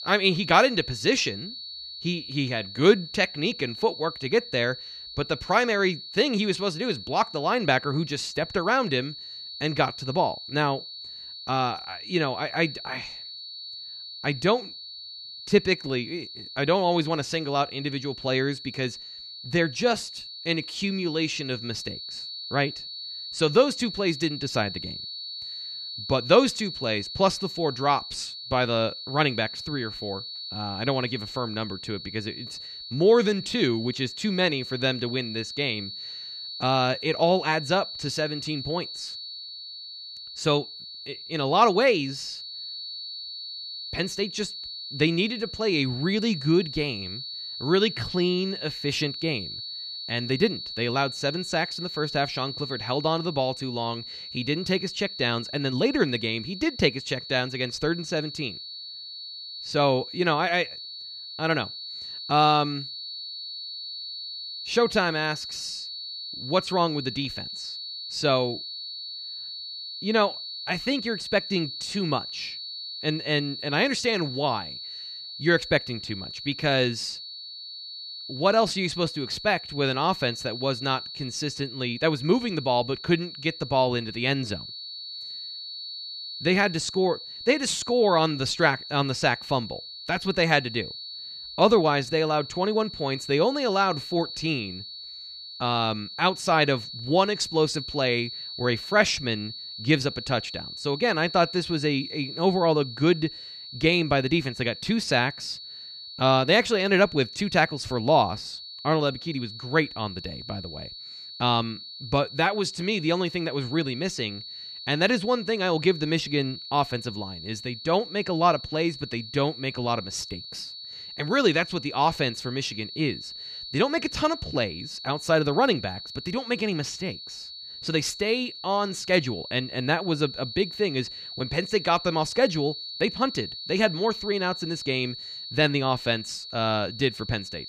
I mean, he got into position. He he had good technique and footwork to get there. But the primary thing he was supposed to do is block the linebacker who just stepped around him and got to the ball. Now, uh, you know, I, I, I, I don't typically, I don't always want to single out individual players because they're just an accumulation of mistakes, right? So those two plays didn't decide the game. But those two plays plus the four drops by the running backs, three or four. Uh, I don't want to give a firm number to it because it's more than two, which is too many for them to win this game. Uh, it all adds up to 17 points. So, in a lot of ways, Penn State just—they needed to play a really good game, a really clean, efficient game, and they didn't. They allowed seven sacks in the first half. Sean Clifford held on to the ball too long. He didn't take his checkdowns, and then later in the game, he did take his checkdowns against third and 17. So you know, I, I, I don't know. Um, Showtime asks, what's wrong with the defense? So, you know, I think you're expecting too much, and and and I understand why. You're expecting too much because, what else are you supposed to expect with an offense that was not consistently that was moving the ball but couldn't get the ball into the end zone? They had to score. They had to score on the, track, on the sack fumble. That's what they had to do. Otherwise, they allowed 21 points. They only allowed 14 um, outside of one explosive play where a freshman gives up a touchdown. So again, I thought this was a, a overall a good game by the defense. They got two sacks. Uh, they actually ended up with two tackles for loss. Arnold Abikidi was great on the day, by the way. Um, but that was to me the only thing that was really missing. And that is one thing I will give the Michigan offensive line is they don't make a lot of plays but they don't make a lot of mistakes. And really that's what the offense for Michigan is. They don't make a ton of plays outside of the running backs, but they don't make any mistakes. So they stay on schedule and and that was a, a big thing is when Penn State got them off schedule, they punted. They had more three and outs in this game than the offense uh, did for Penn